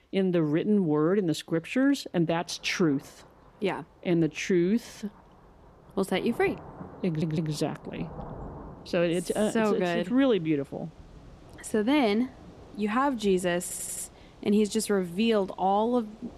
in the written word in the scriptures and that's truth. Yeah. And the truth will set you free. Exactly. So it's uh, so it's, good. It's, it's it's really beautiful. So then you have Jesus, and he's just revealed all of,